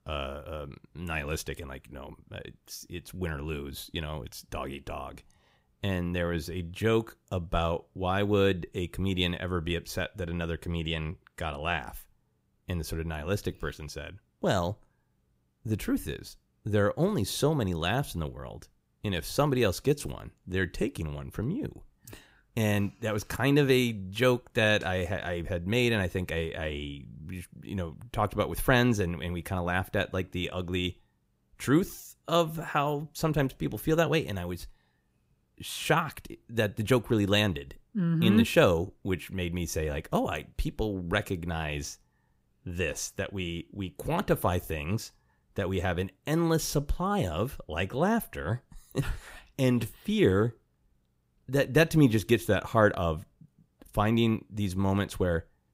uh, um, nihilistic and like, you no, know, it's, it's win or lose. You know, it's dog eat dog. And there was a joke about why would a comedian ever be upset that another comedian got a laugh? And the sort of nihilistic person said, well, the truth is there are only so many laughs in the world. And if somebody else gets one, they're taking one from you. And that was kind of a joke that I ha- I had made. And I think I-, I, you know, talked about with friends and, and we kind of laughed at like the ugly truth of how sometimes people feel that way. And I was shocked that the joke really landed mm-hmm. in the show, which made me say, like, oh, I people recognize this that we we quantify things that we have an endless supply of, like laughter and fear that That to me, just gets to that heart of finding these moments where